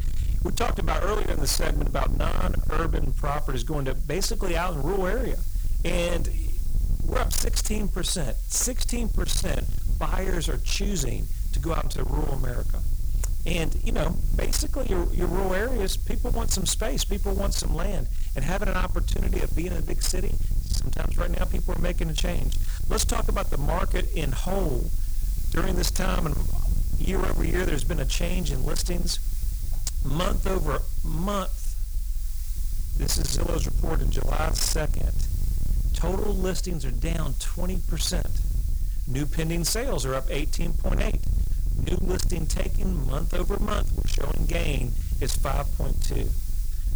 We talked about earlier in the segment about non urban properties going to basically out in rural area. And we're up sixteen percent. Sixteen percent buyers are choosing to go out into rural America and you know basically your, your rural areas people want some space people want some land and having an opportunity of being in a big city sometimes right now people are making a change let's talk about the market in whole during this time and year over year there's been a change in listings month over month this is zillow's report in july 2nd total listings are down 20% new pending sales are up 18.8 New listing taken month over month, we're showing gain is